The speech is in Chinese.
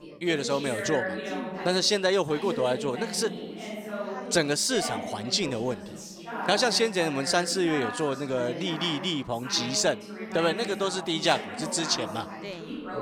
月的时候没有做嘛，嗯，但是现在又回过头来做，那个是整个市场环境的问题。然后像先前我们三四月有做那个利利利鹏吉盛，对不对？那个都是低价股，是之前嘛，对